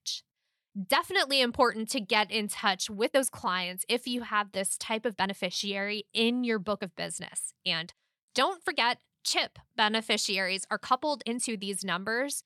Definitely important to get in touch with those clients if you have this type of beneficiary in your book of business. And don't forget, CHIP beneficiaries are coupled into these numbers.